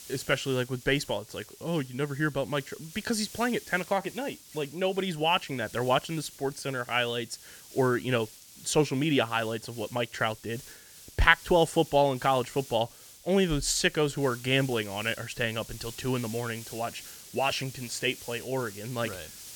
especially like with baseball, it's like oh you never hear about Mike Tr-. because he's playing at 10 o'clock at night. Like nobody's watching that. They're watching the Sports Center highlights or you know social media highlights of what Mike Trout did. Pac-12 football and college football. Only the sickos who are gambling on it are staying up until two in the morning to watch Washington State play Oregon. Like. Right